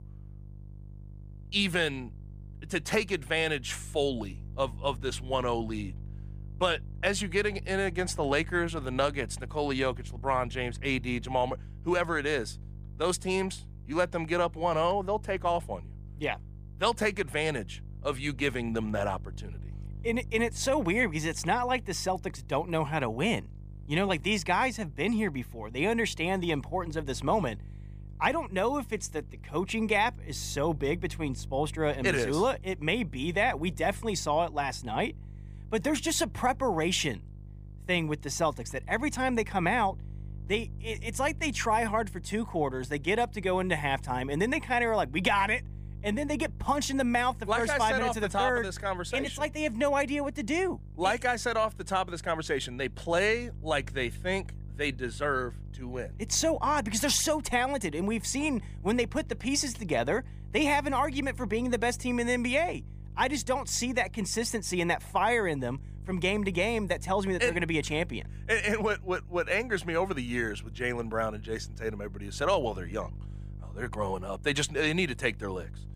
even to take advantage fully of of this 1-0 lead. But as you getting in against the Lakers or the Nuggets, Nikola Jokic, LeBron James, AD, Jamal, Murray, whoever it is, those teams, you let them get up 1-0, they'll take off on you. Yeah. They'll take advantage of you giving them that opportunity. And, and it's so weird because it's not like the Celtics don't know how to win. You know, like these guys have been here before. They understand the importance of this moment. I don't know if it's that the coaching gap is so big between Spolstra and it Missoula. Is. It may be that we definitely saw it last night, but there's just a preparation thing with the Celtics that every time they come out, they it's like they try hard for two quarters, they get up to go into halftime, and then they kind of are like, "We got it." and then they get punched in the mouth the first like I said, five minutes off of the, the top third, of this conversation and it's like they have no idea what to do like it, i said off the top of this conversation they play like they think they deserve to win it's so odd because they're so talented and we've seen when they put the pieces together they have an argument for being the best team in the nba i just don't see that consistency and that fire in them from game to game that tells me that and, they're going to be a champion and, and what, what, what angers me over the years with jalen brown and jason tatum everybody has said oh well they're young Oh, they're growing up. They just—they need to take their licks.